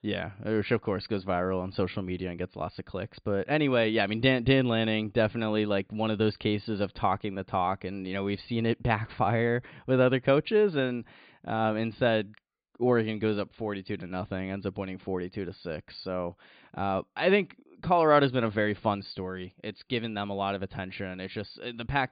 Yeah, which of course goes viral on social media and gets lots of clicks. But anyway, yeah, I mean, Dan, Dan Lanning definitely like one of those cases of talking the talk. And, you know, we've seen it backfire with other coaches. And um, instead, Oregon goes up 42 to nothing, ends up winning 42 to six. So uh, I think Colorado has been a very fun story. It's given them a lot of attention. It's just the Pac